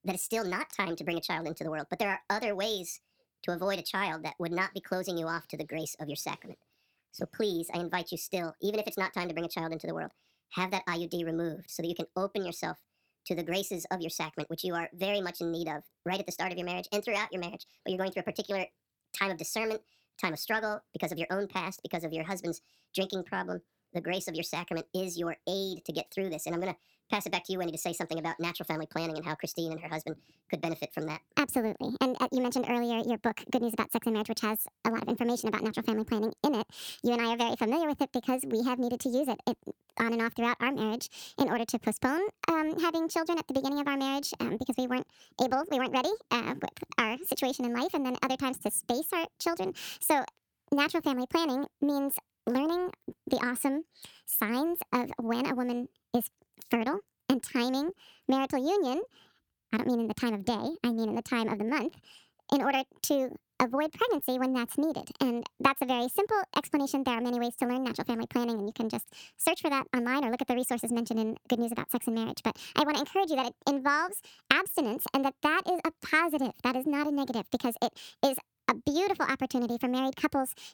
that it's still not time to bring a child into the world, but there are other ways to avoid a child that would not be closing you off to the grace of your sacrament. So, please, I invite you still, even if it's not time to bring a child into the world, have that IUD removed so that you can open yourself to the graces of your sacrament, which you are very much in need of. Right at the start of your marriage and throughout your marriage, but you're going through a particular time of discernment, time of struggle because of your own past, because of your husband's drinking problem. The grace of your sacrament is your aid to get through this. And I'm going to pass it back to you, Wendy, to say something about natural family planning and how Christine and her husband could benefit from that. Absolutely. And you mentioned earlier your book, Good News About Sex and Marriage, which has a lot of information about natural family planning in it you and i are very familiar with it because we have needed to use it, it on and off throughout our marriage in order to postpone um, having children at the beginning of our marriage um, because we weren't able we weren't ready uh, with our situation in life and then other times to space our children so natural family planning means learning the awesome signs of when a woman is fertile and timing marital union i don't mean in the time of day i mean in the time of the month in order to avoid pregnancy when that's needed and That's a very simple explanation. There are many ways to learn natural family planning, and you can just search for that online or look at the resources mentioned in Good News About Sex and Marriage. But I want to encourage you that it involves abstinence and that that is a positive. That is not a negative because it is. A beautiful opportunity for married couples